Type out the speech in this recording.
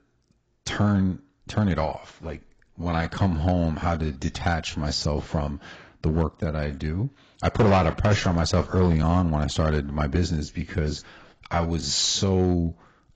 turn turn it off like when i come home, how to detach myself from the work that i do. I put a lot of pressure on myself early on when I started my business because I was so